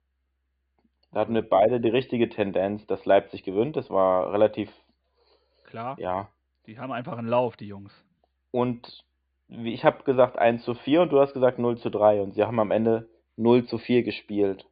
Da hatten wir beide die richtige Tendenz, dass Leipzig gewinnt. Das war relativ. Klar. Ja, Die haben einfach einen Lauf, die Jungs. Und wie ich habe gesagt 1 zu 4 und du hast gesagt 0 zu 3 und sie haben am Ende 0 zu 4 gespielt.